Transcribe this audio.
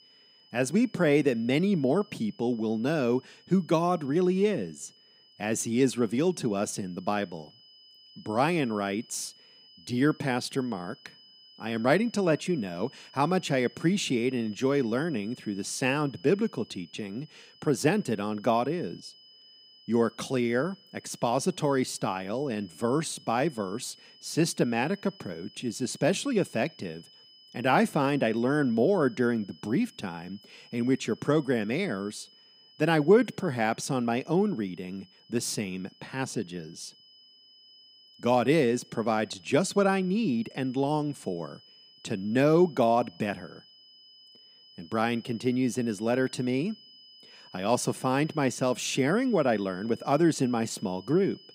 as we pray that many more people will know who God really is, as he is revealed to us in the Bible. Brian writes Dear Pastor Mark, I am writing to let you know how much I appreciate and enjoy learning through the sound biblical teaching presented on God is. Your clear, expository style and verse by verse systematic approach is especially effective, and I find I learn more during the brief time in which your program airs than I would perhaps on my own reading the same passages. God is provides just what I need and long for to know God better. And Brian continues in his letter to me. I also find myself sharing what I learn with others in my small group.